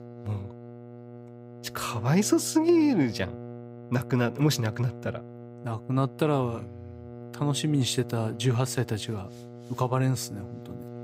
もう、かわいさすぎるじゃん。なくな、もし亡くなったら。亡くなったら、楽しみにしてた18歳たちは浮かばれんっすね、ほんとね